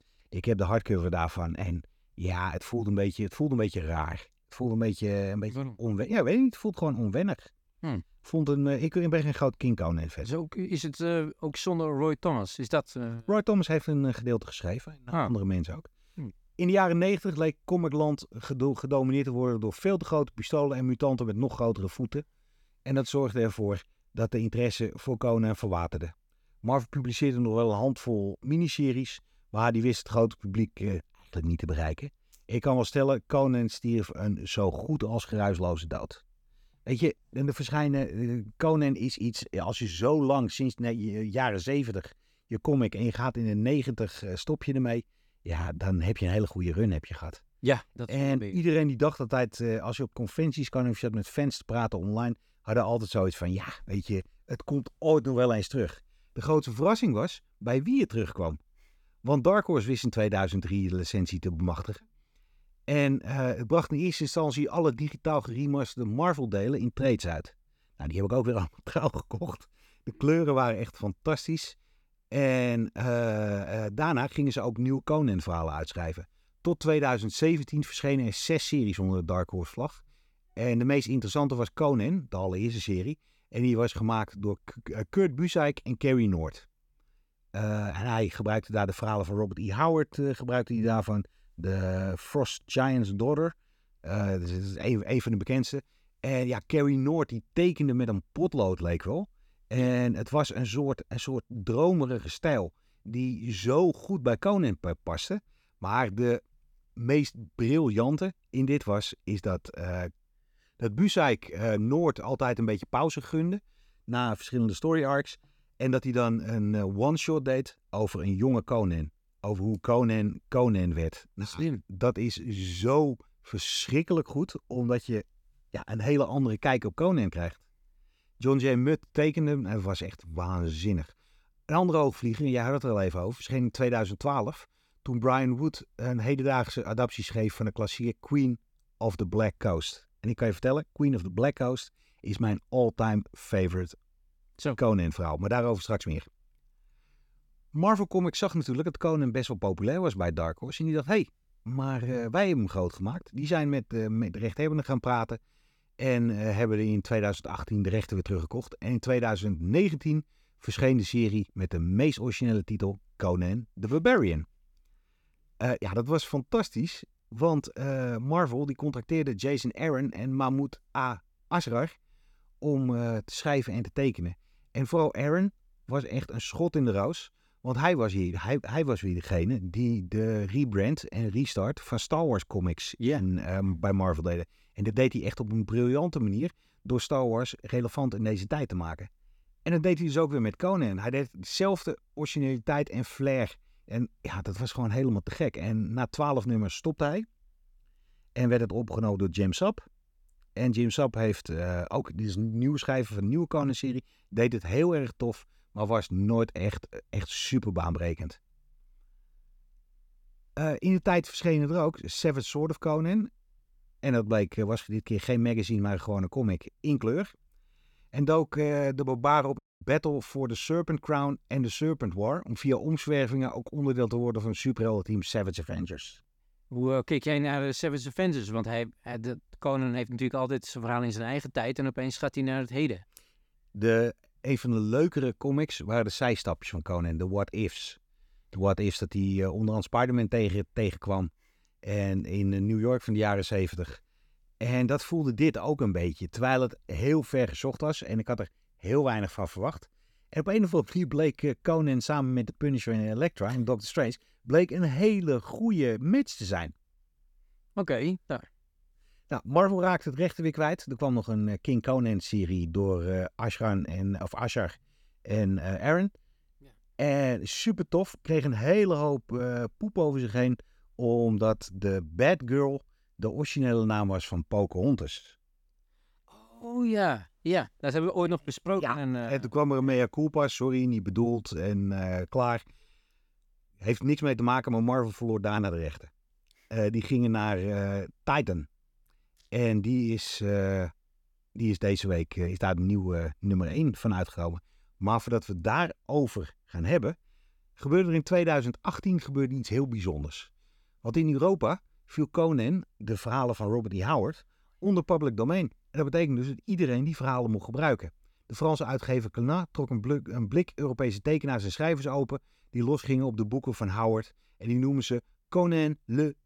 Ik heb de hardcover daarvan. En ja, het voelde een beetje, het voelde een beetje raar. Het voelde een beetje. Een beetje ja, weet je niet? Het voelt gewoon onwennig. Hmm. Ik ben geen groot kinder. Dus is het uh, ook zonder Roy Thomas? Is dat, uh... Roy Thomas heeft een gedeelte geschreven ah. andere mensen ook. Hmm. In de jaren 90 leek Comicland land gedomineerd te worden door veel te grote pistolen en mutanten met nog grotere voeten. En dat zorgde ervoor dat de interesse voor koning verwaterde. Marvel publiceerde nog wel een handvol miniseries. Maar die wist het grote publiek uh, niet te bereiken. Ik kan wel stellen, Conan stierf een zo goed als geruisloze dood. Weet je, en de verschijnen. Conan is iets. Als je zo lang, sinds de ne- jaren zeventig, je comic en je gaat in de negentig stop je ermee. Ja, dan heb je een hele goede run, heb je gehad. Ja, dat is het. En een iedereen die dacht altijd. Als je op conventies kon. of je zat met fans te praten online. hadden altijd zoiets van: ja, weet je, het komt ooit nog wel eens terug. De grootste verrassing was bij wie het terugkwam. Want Dark Horse wist in 2003 de licentie te bemachtigen. En uh, het bracht in eerste instantie alle digitaal geremasterde Marvel-delen in trades uit. Nou, Die heb ik ook weer allemaal trouw gekocht. De kleuren waren echt fantastisch. En uh, uh, daarna gingen ze ook nieuwe Conan-verhalen uitschrijven. Tot 2017 verschenen er zes series onder de Dark Horse vlag. En de meest interessante was Conan, de allereerste serie. En die was gemaakt door Kurt Busiek en Kerry Nord. Uh, en hij gebruikte daar de verhalen van Robert E. Howard. Uh, gebruikte hij daarvan de Frost Giant's Daughter. Uh, dat is één van de bekendste. En ja, Carrie North die tekende met een potlood, leek wel. En het was een soort, een soort dromerige stijl. Die zo goed bij Conan paste. Maar de meest briljante in dit was, is dat, uh, dat Busaik uh, North altijd een beetje pauze gunde. Na verschillende story arcs. En dat hij dan een uh, one-shot deed over een jonge Conan. Over hoe Conan Conan werd. Dat is zo verschrikkelijk goed, omdat je ja, een hele andere kijk op Conan krijgt. John J. Mutt tekende hem en was echt waanzinnig. Een andere oogvlieger, en jij had het er al even over, Verscheen in 2012, toen Brian Wood een hedendaagse adaptie schreef van de klassieker Queen of the Black Coast. En ik kan je vertellen, Queen of the Black Coast is mijn all-time favorite Conan-vrouw, maar daarover straks meer. Marvel Comics zag natuurlijk dat Conan best wel populair was bij Dark Horse. En die dacht, hé, hey, maar uh, wij hebben hem groot gemaakt. Die zijn met, uh, met de rechthebben gaan praten. En uh, hebben in 2018 de rechten weer teruggekocht. En in 2019 verscheen de serie met de meest originele titel Conan the Barbarian. Uh, ja, dat was fantastisch. Want uh, Marvel die contracteerde Jason Aaron en Mahmoud A. Ashraf. Om uh, te schrijven en te tekenen. En vooral Aaron was echt een schot in de roos. Want hij was, hier. Hij, hij was weer degene die de rebrand en restart van Star Wars comics yeah. en, um, bij Marvel deden. En dat deed hij echt op een briljante manier door Star Wars relevant in deze tijd te maken. En dat deed hij dus ook weer met Conan. Hij deed dezelfde originaliteit en flair. En ja, dat was gewoon helemaal te gek. En na twaalf nummers stopte hij. En werd het opgenomen door Jim Sapp. En Jim Sap heeft uh, ook, die is een nieuw schrijver van de nieuwe Conan serie, deed het heel erg tof. Al was nooit echt, echt superbaanbrekend. Uh, in de tijd verschenen er ook Seven Sword of Conan. En dat bleek was dit keer geen magazine, maar gewoon een comic in kleur. En ook, uh, de barbaren op Battle for the Serpent Crown en de Serpent War. Om via omswervingen ook onderdeel te worden van het team Savage Avengers. Hoe uh, kijk jij naar de uh, Savage Avengers? Want hij, uh, Conan heeft natuurlijk altijd zijn verhaal in zijn eigen tijd. En opeens gaat hij naar het heden. De. Een van de leukere comics waren de zijstapjes van Conan, de What Ifs. De What Ifs, dat hij onder andere Spiderman tegenkwam en in New York van de jaren zeventig. En dat voelde dit ook een beetje. Terwijl het heel ver gezocht was en ik had er heel weinig van verwacht. En op een of andere manier bleek Conan, samen met de Punisher en Electra en Doctor Strange een hele goede match te zijn. Oké, daar. Nou, Marvel raakte het rechten weer kwijt. Er kwam nog een King Conan serie door uh, Ashran en of Ashar en uh, Aaron. Ja. En super tof, kreeg een hele hoop uh, poep over zich heen. Omdat de Bad Girl de originele naam was van Pocahontas. Hunters. Oh ja. ja, dat hebben we ooit nog besproken. Ja. En, uh... en toen kwam er een Meeako's, sorry, niet bedoeld en uh, klaar. Heeft niks mee te maken, maar Marvel verloor daarna de rechten. Uh, die gingen naar uh, Titan. En die is, uh, die is deze week, uh, is daar de nieuwe uh, nummer 1 van uitgekomen. Maar voordat we het daarover gaan hebben, gebeurde er in 2018 gebeurde iets heel bijzonders. Want in Europa viel Conan, de verhalen van Robert E. Howard, onder public domain. En dat betekent dus dat iedereen die verhalen mocht gebruiken. De Franse uitgever Kna trok een blik, een blik Europese tekenaars en schrijvers open... die losgingen op de boeken van Howard en die noemen ze Conan le